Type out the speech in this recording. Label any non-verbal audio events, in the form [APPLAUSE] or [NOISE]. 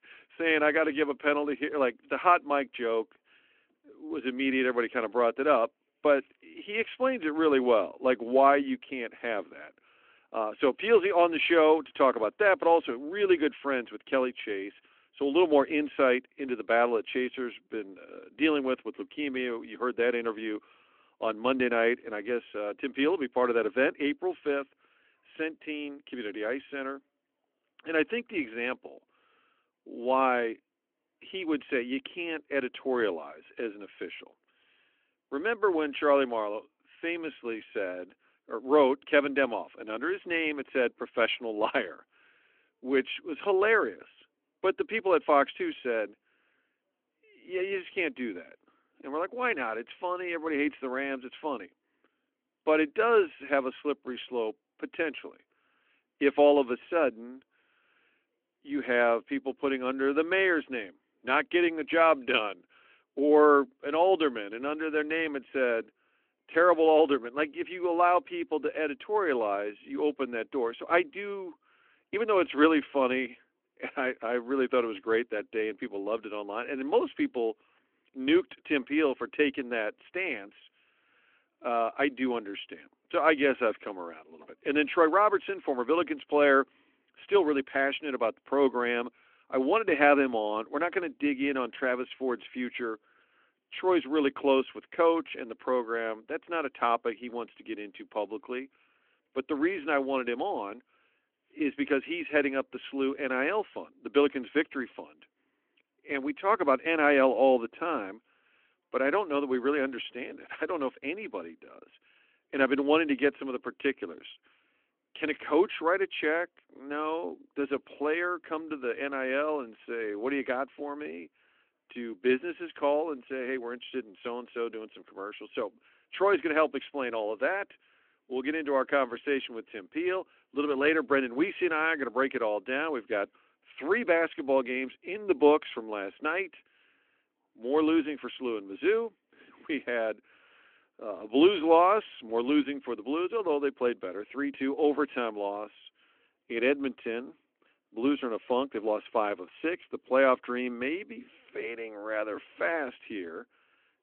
[LAUGHS] saying I got to give a penalty here, like the hot mic joke." was immediate everybody kind of brought that up but he explains it really well like why you can't have that uh, so peelzy on the show to talk about that but also really good friends with kelly chase so a little more insight into the battle that chaser's been uh, dealing with with leukemia you heard that interview on monday night and i guess uh, tim peel will be part of that event april 5th centine community ice center and i think the example why he would say you can't editorialize as an official. Remember when Charlie Marlowe famously said or wrote Kevin Demoff and under his name it said professional liar, which was hilarious. But the people at Fox 2 said, "Yeah, you just can't do that." And we're like, "Why not? It's funny. Everybody hates the Rams. It's funny." But it does have a slippery slope potentially. If all of a sudden you have people putting under the mayor's name not getting the job done, or an alderman, and under their name it said, terrible alderman. Like, if you allow people to editorialize, you open that door. So, I do, even though it's really funny, and I, I really thought it was great that day, and people loved it online, and then most people nuked Tim Peel for taking that stance, uh, I do understand. So, I guess I've come around a little bit. And then Troy Robertson, former Billigans player, still really passionate about the program. I wanted to have him on. We're not going to dig in on Travis Ford's future. Troy's really close with Coach and the program. That's not a topic he wants to get into publicly. But the reason I wanted him on is because he's heading up the SLU NIL fund, the Billikins Victory Fund. And we talk about NIL all the time, but I don't know that we really understand it. I don't know if anybody does. And I've been wanting to get some of the particulars. Can a coach write a check? No. Does a player come to the NIL and say, what do you got for me? Do businesses call and say, hey, we're interested in so-and-so doing some commercials. So Troy's gonna help explain all of that. We'll get into our conversation with Tim Peel. A little bit later, Brendan Weesey and I are gonna break it all down. We've got three basketball games in the books from last night. More losing for Slew and Mizzou. We had uh, a blues loss more losing for the blues although they played better 3-2 overtime loss in edmonton blues are in a funk they've lost five of six the playoff dream may be fading rather fast here